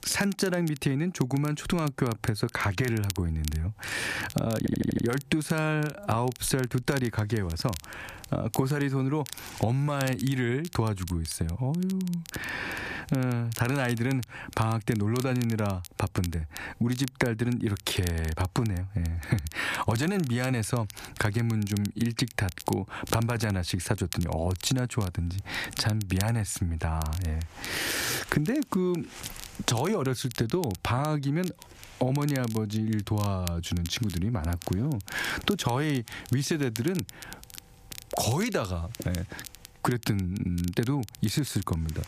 산자락 밑에 있는 조그만 초등학교 앞에서 가게를 하고 있는데요. 아, 12살, 9살 두 딸이 가게에 와서 어, 고사리 손으로 엄마의 일을 도와주고 있어요. 어유. 다른 아이들은 방학 때 놀러 다니느라 바쁜데, 우리 집 딸들은 이렇게 바쁘네요. 어제는 미안해서 가게 문좀 일찍 닫고 반바지 하나씩 사줬더니 어찌나 좋아하든지 참 미안했습니다. 예. 근데 그, 저희 어렸을 때도 방학이면 어머니, 아버지 일 도와주는 친구들이 많았고요. 또 저희 윗세대들은 거의 다가 그랬던 때도 있었을 겁니다.